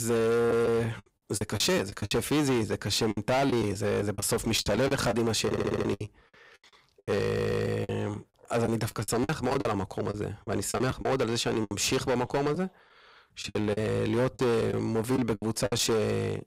זה, זה קשה, זה קשה פיזי, זה קשה מנטלי, זה, זה בסוף משתלב אחד עם השני. אז אני דווקא שמח מאוד על המקום הזה, ואני שמח מאוד על זה שאני ממשיך במקום הזה, של להיות מוביל בקבוצה ש...